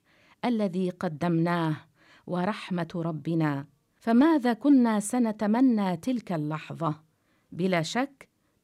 الذي قدمناه ورحمه ربنا فماذا كنا سنتمنى تلك اللحظه؟ بلا شك